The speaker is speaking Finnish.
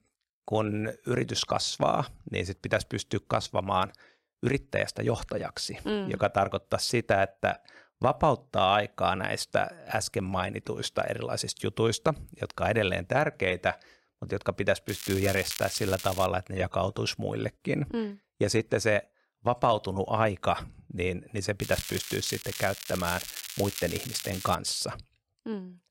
kun yritys kasvaa, niin sitten pitäisi pystyä kasvamaan yrittäjästä johtajaksi, mm. joka tarkoittaa sitä, että Vapauttaa aikaa näistä äsken mainituista erilaisista jutuista, jotka on edelleen tärkeitä, mutta jotka pitäisi pystyä järjestämään sillä tavalla, että ne jakautuisivat muillekin. Mm. Ja sitten se vapautunut aika, niin, niin se pitäisi pystyä sitten käyttämään muiden ihmisten kanssa.